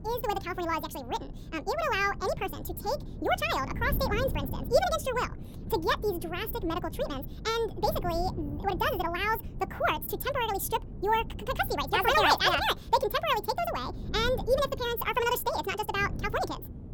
is the way the California law is actually written. Um, it would allow any person to take your child across state lines, for instance, even against your will. To get these drastic medical treatments. And basically, th- what it does is it allows the courts to temporarily strip your c- c- custody rights, your as parental the parent. rights as a yes. the parent. They can temporarily take those away. And even if the parents are from another state, it's not just about California kids.